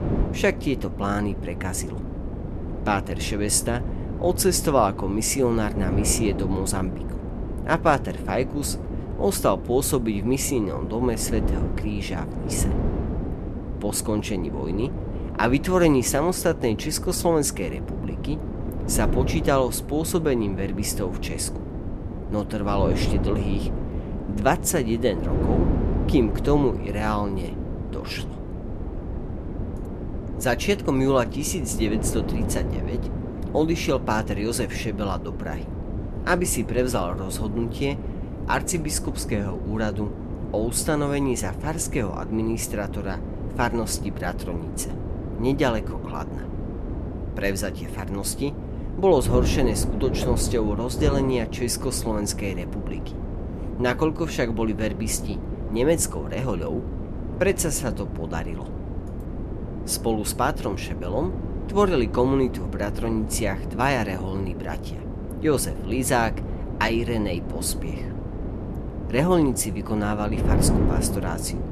však tieto plány prekazilo. Páter Šebesta odcestoval ako misionár na misie do Mozambiku a páter Fajkus ostal pôsobiť v misijnom dome svätého Kríža v Nise. Po skončení vojny a vytvorení samostatnej Československej republiky sa počítalo spôsobením verbistov v Česku. No trvalo ešte dlhých 21 rokov, kým k tomu i reálne došlo. Začiatkom júla 1939 odišiel páter Jozef Šebela do Prahy, aby si prevzal rozhodnutie arcibiskupského úradu o ustanovení za farského administrátora farnosti Bratronice. Nedaleko kladna. Prevzatie farnosti bolo zhoršené skutočnosťou rozdelenia Československej republiky. nakoľko však boli verbisti nemeckou rehoľou, predsa sa to podarilo. Spolu s pátrom Šebelom tvorili komunitu v bratroniciach dvaja reholní bratia Jozef Lízák a Irenej Pospiech. Reholníci vykonávali farskú pastoráciu,